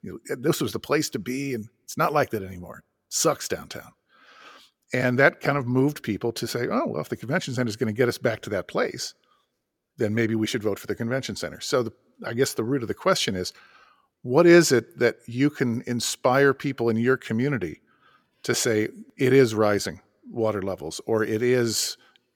you know, this was the place to be, and it's not like that anymore. It sucks downtown. And that kind of moved people to say, oh, well, if the convention center is going to get us back to that place, then maybe we should vote for the convention center. So the, I guess the root of the question is, what is it that you can inspire people in your community to say, it is rising water levels, or it is,